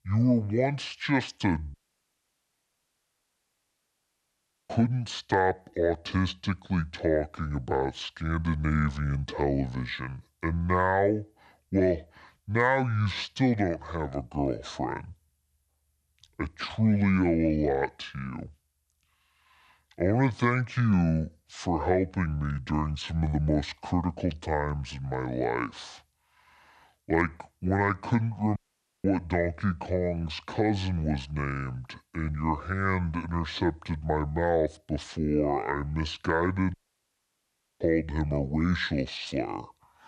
You were once just a couldn't stop autistically talking about Scandinavian television. And now, well, now you still don't have a girlfriend. I truly owe a lot to you. I want to thank you for helping me during some of the most critical times in my life. Like when I couldn't remember what Donkey Kong's cousin was named, and your hand intercepted my mouth before I misguidedly called him a racial slur.